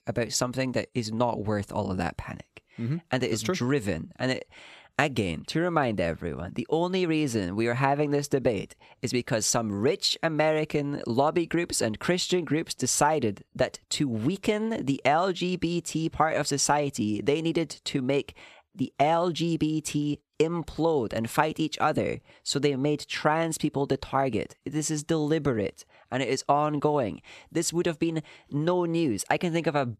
about something that is not worth all of that panic, mm-hmm. and it that's is true. driven and it. Again, to remind everyone, the only reason we are having this debate is because some rich American lobby groups and Christian groups decided that to weaken the LGBT part of society, they needed to make the LGBT implode and fight each other. So they made trans people the target. This is deliberate. And it is ongoing. This would have been no news. I can think of a